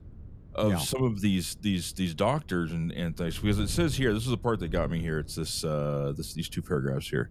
of yeah. some of these these these doctors and, and things. Because it says here, this is the part that got me here. It's this uh, this these two paragraphs here.